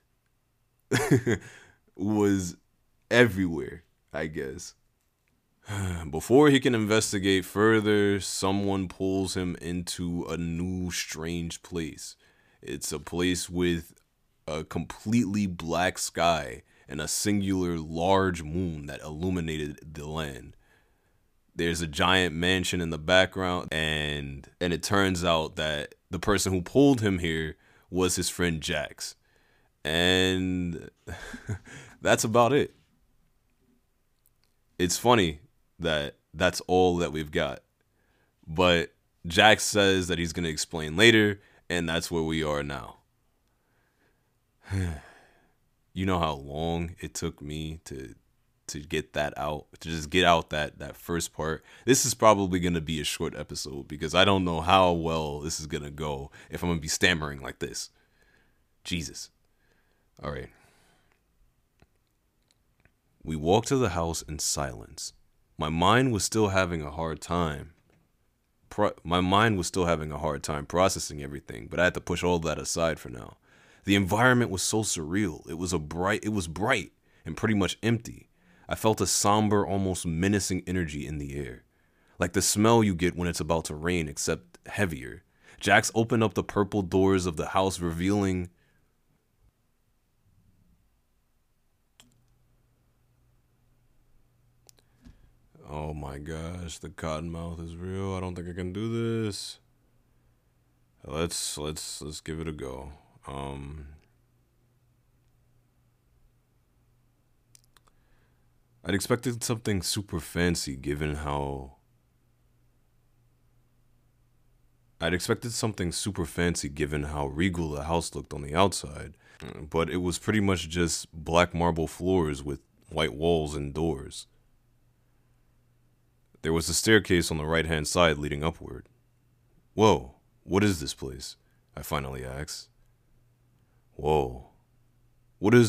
was everywhere, I guess. Before he can investigate further, someone pulls him into a new strange place. It's a place with a completely black sky and a singular large moon that illuminated the land. There's a giant mansion in the background and and it turns out that the person who pulled him here was his friend Jax. And that's about it. It's funny that that's all that we've got but jack says that he's going to explain later and that's where we are now you know how long it took me to to get that out to just get out that that first part this is probably going to be a short episode because i don't know how well this is going to go if i'm going to be stammering like this jesus all right we walk to the house in silence my mind was still having a hard time. Pro- My mind was still having a hard time processing everything, but I had to push all that aside for now. The environment was so surreal. It was a bright. It was bright and pretty much empty. I felt a somber, almost menacing energy in the air, like the smell you get when it's about to rain, except heavier. Jax opened up the purple doors of the house, revealing. Oh my gosh, the cotton mouth is real. I don't think I can do this. Let's let's let's give it a go. Um, I'd expected something super fancy, given how. I'd expected something super fancy, given how regal the house looked on the outside, but it was pretty much just black marble floors with white walls and doors. There was a staircase on the right hand side leading upward. Whoa, what is this place? I finally asked. Whoa, what is